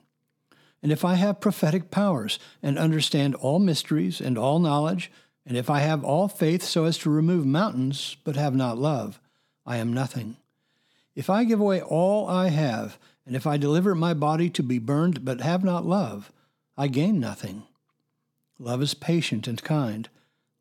And if I have prophetic powers, and understand all mysteries and all knowledge, and if I have all faith so as to remove mountains, but have not love, I am nothing. If I give away all I have, and if I deliver my body to be burned, but have not love, I gain nothing. Love is patient and kind.